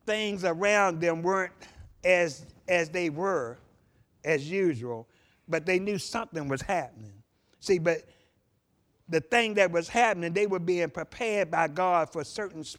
things around them weren't as as they were as usual but they knew something was happening see but the thing that was happening they were being prepared by god for certain